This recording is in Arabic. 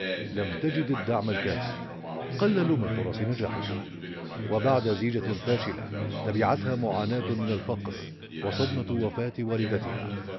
لم تجد الدعم الكافي قللوا من فرص نجاحها وبعد زيجه فاشله تبعتها معاناه من الفقر وصدمه وفاه والدتها